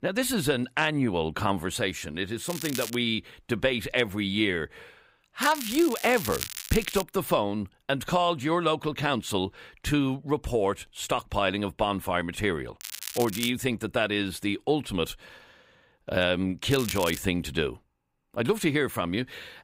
now this is an annual conversation it is something that we debate every year have you ever picked up the phone and called your local council to report stockpiling of bonfire material or do you think that that is the ultimate um, killjoy thing to do I'd love to hear from you. Um,